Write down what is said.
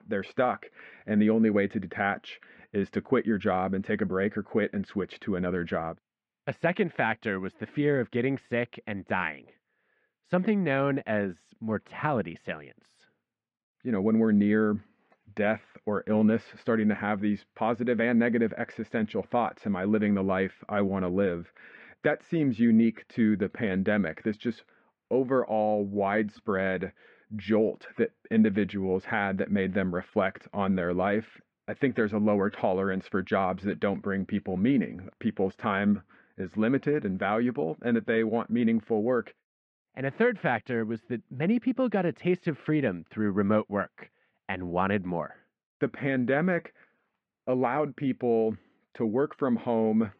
they're stuck and the only way to detach is to quit your job and take a break or quit and switch to another job a second factor was the fear of getting sick and dying something known as mortality salience you know when we're near Death or illness, starting to have these positive and negative existential thoughts. Am I living the life I want to live? That seems unique to the pandemic, this just overall widespread jolt that individuals had that made them reflect on their life. I think there's a lower tolerance for jobs that don't bring people meaning. People's time is limited and valuable, and that they want meaningful work. And a third factor was that many people got a taste of freedom through remote work. And wanted more. The pandemic allowed people to work from home